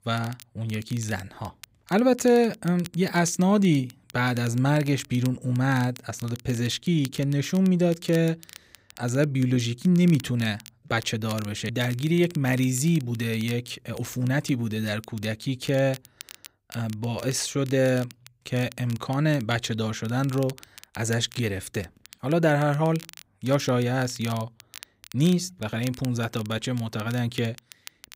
و اون یکی زنها البته یه اسنادی بعد از مرگش بیرون اومد اسناد پزشکی که نشون میداد که از بیولوژیکی نمیتونه بچه دار بشه درگیر یک مریضی بوده یک عفونتی بوده در کودکی که باعث شده که امکان بچه دار شدن رو ازش گرفته حالا در هر حال یا شایعه است یا نیست و این 15 تا بچه معتقدن